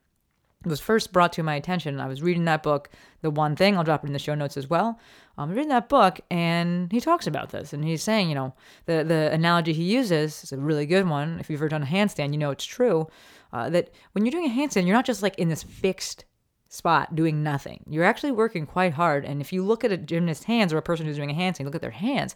was first brought to my attention i was reading that book the one thing i'll drop it in the show notes as well um, i'm reading that book and he talks about this and he's saying you know the, the analogy he uses is a really good one if you've ever done a handstand you know it's true uh, that when you're doing a handstand you're not just like in this fixed spot doing nothing you're actually working quite hard and if you look at a gymnast's hands or a person who's doing a handstand you look at their hands